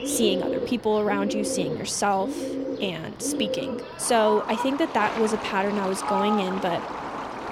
seeing other people around you, seeing yourself, and speaking. So, I think that that was a pattern I was going in, but